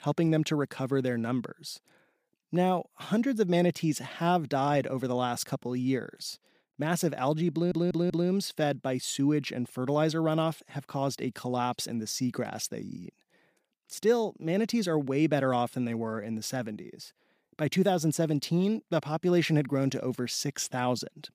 helping them to recover their numbers. Now, hundreds of manatees have died over the last couple of years. Massive algae blooms fed by sewage and fertilizer runoff have caused a collapse in the seagrass they eat. Still, manatees are way better off than they were in the 70s. By 2017, the population had grown to over 6,000.